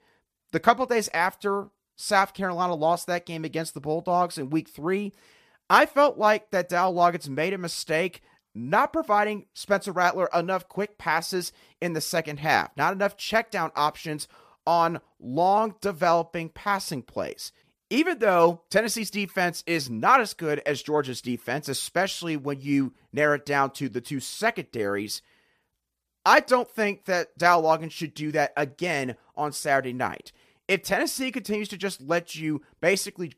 the couple days after. South Carolina lost that game against the Bulldogs in week three. I felt like that Dow Loggins made a mistake not providing Spencer Rattler enough quick passes in the second half, not enough check down options on long developing passing plays. Even though Tennessee's defense is not as good as Georgia's defense, especially when you narrow it down to the two secondaries, I don't think that Dow Loggins should do that again on Saturday night. If Tennessee continues to just let you basically